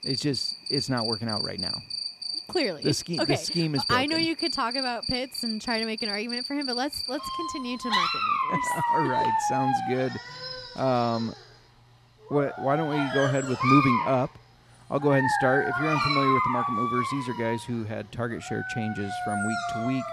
It's just it's not working out right now. Clearly, the scheme, okay. the scheme is. Broken. I know you could talk about Pitts and try to make an argument for him, but let's let's continue to market movers. All right, sounds good. Um What? Why don't we go ahead with moving up? I'll go ahead and start if you're unfamiliar with the market movers, these are guys who had target share changes from week to week.